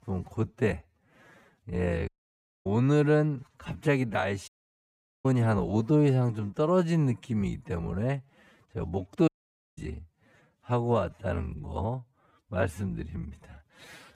그때 예 그렇게 오늘은 갑자기 날씨가 기온이 한 5도 이상 좀 떨어진 느낌이기 때문에 제가 목도리까지 하고 왔다는 거 말씀드립니다.